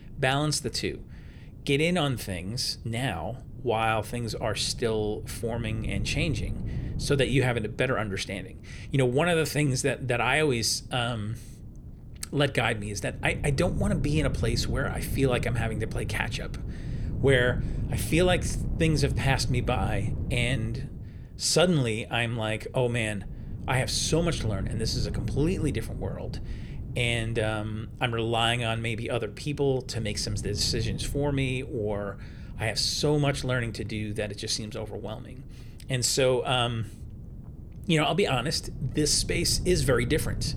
Balance the two. Get in on things now while things are still forming and changing so that you have a better understanding. You know, one of the things that that I always, um, let guide me is that I, I don't want to be in a place where I feel like I'm having to play catch up, where I feel like things have passed me by, and suddenly I'm like, oh man, I have so much to learn, and this is a completely different world. And um, I'm relying on maybe other people to make some decisions for me, or I have so much learning to do that it just seems overwhelming. And so, um, you know, I'll be honest, this space is very different.